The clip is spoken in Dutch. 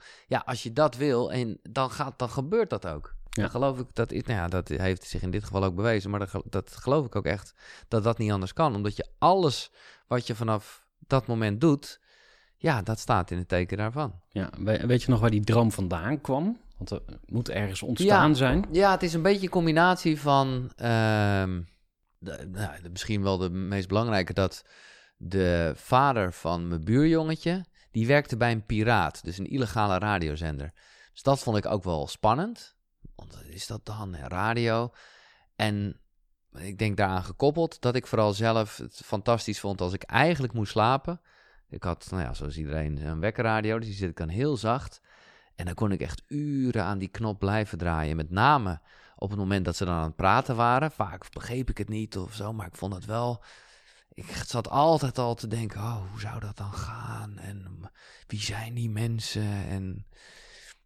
Ja, als je dat wil en dan gaat, dan gebeurt dat ook. Ja. geloof ik dat is, nou ja, dat heeft zich in dit geval ook bewezen. maar dat, dat geloof ik ook echt, dat dat niet anders kan, omdat je alles wat je vanaf dat moment doet. ja, dat staat in het teken daarvan. Ja, weet je nog waar die droom vandaan kwam? Want het er moet ergens ontstaan ja, zijn. Ja, het is een beetje een combinatie van. Uh, de, nou, de, misschien wel de meest belangrijke: dat de vader van mijn buurjongetje. die werkte bij een piraat. Dus een illegale radiozender. Dus dat vond ik ook wel spannend. Want wat is dat dan, radio? En ik denk daaraan gekoppeld dat ik vooral zelf het fantastisch vond als ik eigenlijk moest slapen. Ik had, nou ja, zoals iedereen, een wekkerradio. Dus die zit ik dan heel zacht. En dan kon ik echt uren aan die knop blijven draaien. Met name op het moment dat ze dan aan het praten waren. Vaak begreep ik het niet of zo. Maar ik vond het wel. Ik zat altijd al te denken: oh, hoe zou dat dan gaan? En wie zijn die mensen? En